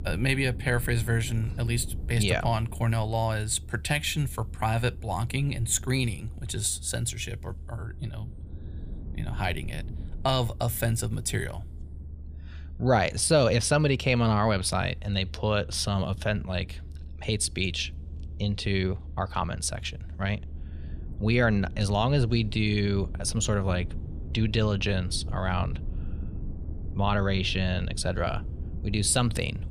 maybe a paraphrase version at least based yeah. upon Cornell law is protection for private blocking and screening which is censorship or, or you know you know hiding it of offensive material right so if somebody came on our website and they put some offense like hate speech into our comment section right? We are not, as long as we do some sort of like due diligence around moderation, et cetera. We do something.